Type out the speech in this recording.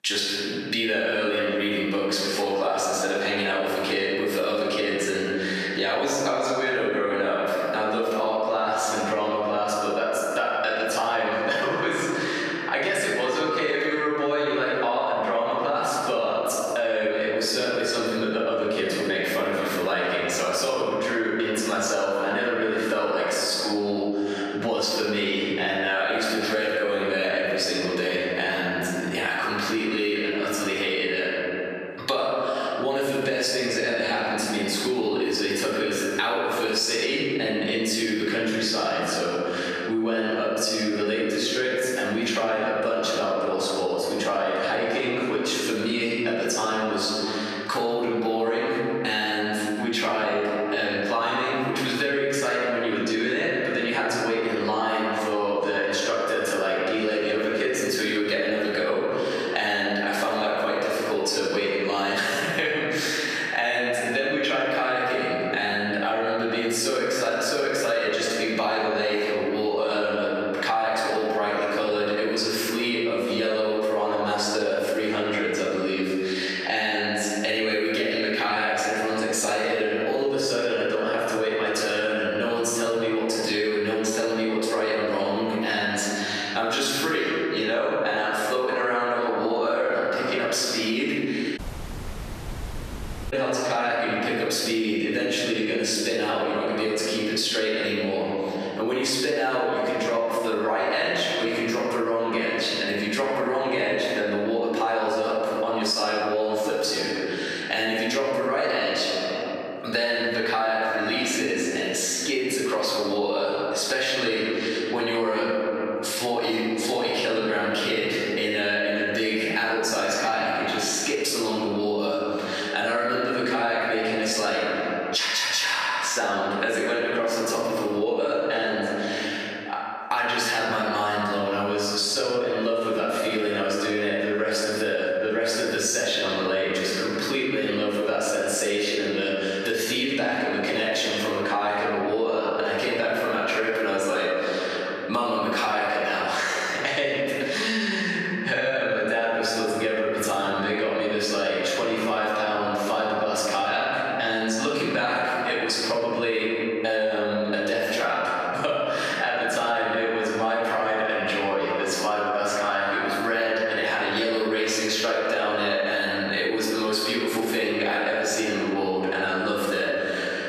just be there early and reading books before class instead of hanging out with the kid with the other kids. And yeah, I was I was a weirdo growing up. I loved art class and drama class, but that's that at the time, that was I guess it was okay if you were a boy and you liked art and drama class, but um it was certainly something that the other kids would make fun of you for liking. So I sort of withdrew into myself and I never really felt like school was for me, and uh, I used to dread going there every single day, and yeah, completely and utterly hated it. But one of the best things that ever happened to me in school is they took us out of the city and into the countryside. So we went up to the lake district and we tried a bunch of outdoor sports, we tried hiking, which for me at the time was cold and boring. And we tried um, climbing, which was very exciting when you were doing it. But then you had to wait in line for the instructor to like belay the other kids until you would get another go. And I found that quite difficult to wait in line. and then we tried kayaking, and I remember being so excited, so excited just to be by the lake and the water and the. Kayaks were all brightly colored. It was a fleet of yellow Prana Master 300s, I believe. And anyway, we get in the kayaks and everyone's excited. And all of a sudden, I don't have to wait my turn and no one's telling me what to do and no one's telling me what's right and wrong. And I'm just free, you know? And I'm floating around on the water and I'm picking up speed. learning how to kayak and you pick up speed, eventually you're going to spin out. You're not going to be able to keep it straight anymore. And when you spin out, you can drop the right edge or you can drop the wrong edge. And if you drop the wrong edge, then the water piles up on your sidewall and flips you. And if you drop the right edge, then the kayak releases and it skids across the water, especially when you're a 40, 40 kilogram kid in a, in a big adult sized kayak. It just skips along the water. And I remember the kayak making this like, Cha-cha-cha sound as it went across the top of the water. And I just had my mind blown. I was so in love with that feeling. I was doing it the rest of the the rest of the session on the lake, just completely in love with that sensation and the the feedback and the connection from the kayak and the water. And I came back from that trip and I was like, Mama kayaker now. and her and my dad were still together at the time, and they got me this like 25 pound fiberglass kayak. And looking back, it was probably um, a death trap. But at the time, it was my pride and joy, this fiberglass kayak. It was red and it had a yellow racing stripe down it. And it was the most beautiful thing I'd ever seen in the world. And I loved it.